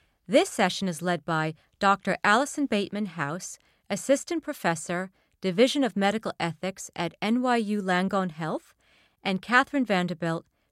This session is led by Dr. Allison Bateman House, Assistant Professor, Division of Medical Ethics at NYU Langone Health, and Catherine Vanderbilt.